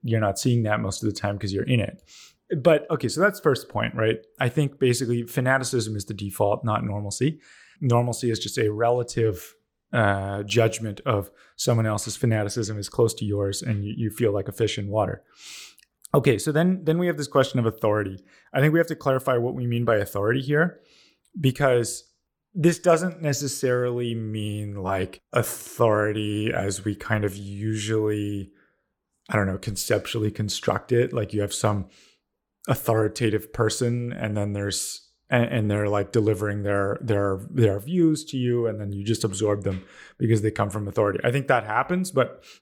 you're not seeing that most of the time because you're in it but okay so that's first point right i think basically fanaticism is the default not normalcy normalcy is just a relative uh judgment of someone else's fanaticism is close to yours and you, you feel like a fish in water okay so then then we have this question of authority i think we have to clarify what we mean by authority here because this doesn't necessarily mean like authority as we kind of usually i don't know conceptually construct it like you have some authoritative person and then there's and, and they're like delivering their their their views to you and then you just absorb them because they come from authority i think that happens but